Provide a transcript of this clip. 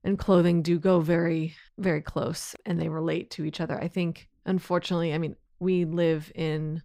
and clothing do go very, very close, and they relate to each other. I think, unfortunately, I mean, we live in